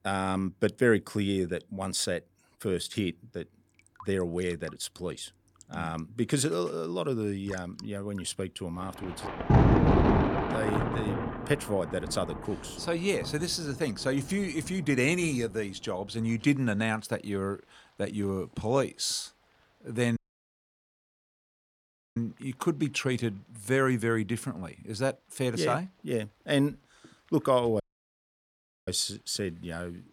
um, but very clear that once that first hit, that they're aware that it's police, um, because a lot of the um, you know when you speak to them afterwards, they they petrified that it's other cooks so yeah so this is the thing so if you if you did any of these jobs and you didn't announce that you were that you were police then you could be treated very very differently is that fair to yeah, say yeah and look i always said you know